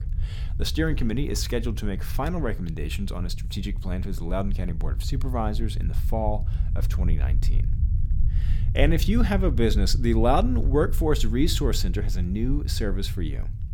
The steering committee is scheduled to make final recommendations on a strategic plan to the Loudoun County Board of Supervisors in the fall of 2019. And if you have a business, the Loudoun Workforce Resource Center has a new service for you